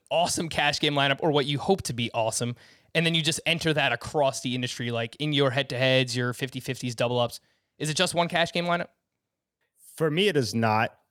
awesome cash game lineup or what you hope to be awesome? And then you just enter that across the industry, like in your head to heads, your 50 50s, double ups. Is it just one cash game lineup? For me, it is not.